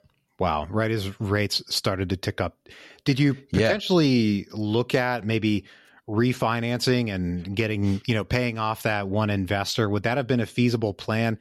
Yep. Wow. Right as rates started to tick up. Did you potentially yes. look at maybe refinancing and getting, you know, paying off that one investor? Would that have been a feasible plan,